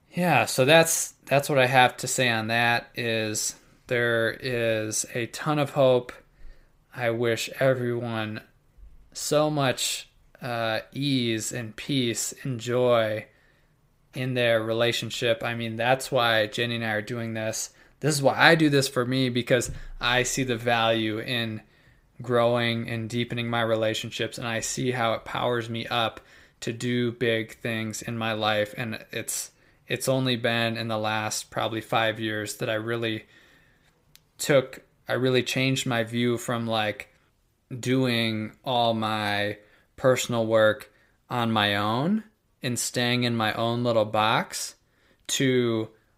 yeah, so that's that's what I have to say on that is there is a ton of hope. I wish everyone so much uh ease and peace and joy in their relationship. I mean, that's why Jenny and I are doing this. This is why I do this for me because I see the value in growing and deepening my relationships and I see how it powers me up to do big things in my life and it's It's only been in the last probably five years that I really took, I really changed my view from like doing all my personal work on my own and staying in my own little box to